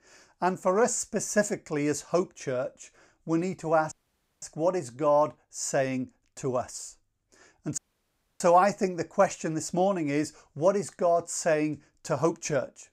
And for us specifically as Hope Church, we need to ask what is God saying to us? And so I think the question this morning is what is God saying to Hope Church?